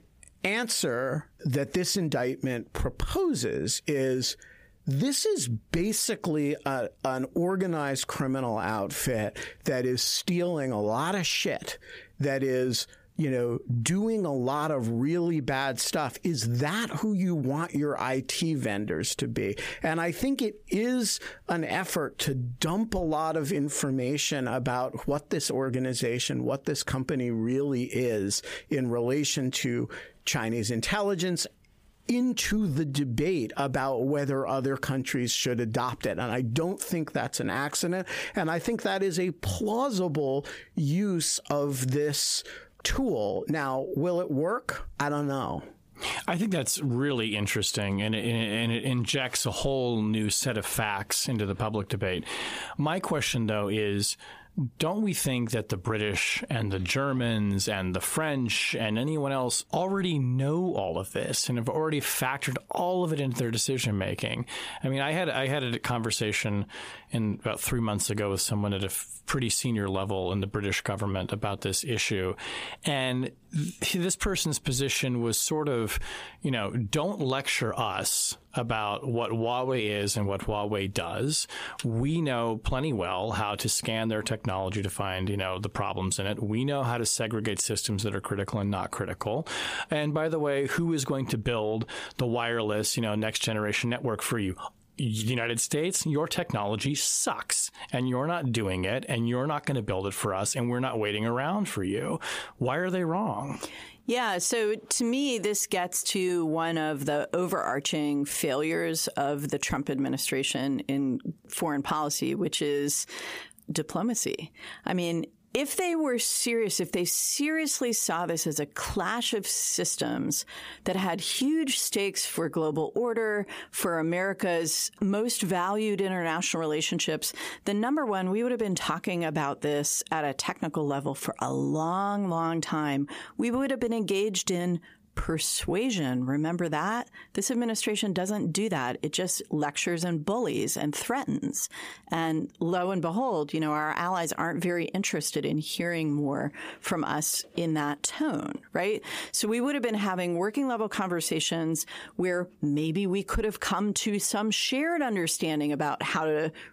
answer that this indictment proposes is, this is basically a, an organized criminal outfit that is stealing a lot of shit, that is you know doing a lot of really bad stuff. Is that who you want your IT vendors to be? And I think it is an effort to dump a lot of information about what this organization, what this company really is in relation to Chinese intelligence into the debate about whether other countries should adopt it and I don't think that's an accident and I think that is a plausible use of this tool now will it work I don't know I think that's really interesting and it and it injects a whole new set of facts into the public debate my question though is don't we think that the british and the germans and the french and anyone else already know all of this and have already factored all of it into their decision making i mean i had i had a conversation in about 3 months ago with someone at a pretty senior level in the british government about this issue and this person's position was sort of you know don't lecture us about what Huawei is and what Huawei does. We know plenty well how to scan their technology to find, you know, the problems in it. We know how to segregate systems that are critical and not critical. And by the way, who is going to build the wireless, you know, next generation network for you the United States? Your technology sucks and you're not doing it and you're not going to build it for us and we're not waiting around for you. Why are they wrong? Yeah, so to me, this gets to one of the overarching failures of the Trump administration in foreign policy, which is diplomacy. I mean, if they were serious, if they seriously saw this as a clash of systems that had huge stakes for global order for America's most valued international relationships the number one we would have been talking about this at a technical level for a long long time we would have been engaged in persuasion remember that this administration doesn't do that. It just lectures and bullies and threatens. And lo and behold, you know, our allies aren't very interested in hearing more from us in that tone, right? So we would have been having working-level conversations where maybe we could have come to some shared understanding about how to